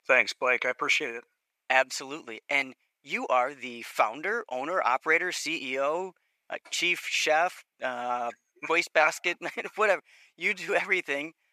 Thanks, Blake. I appreciate it. Absolutely. And you are the founder, owner, operator, CEO. Uh, Chief chef, uh, voice basket, whatever you do, everything.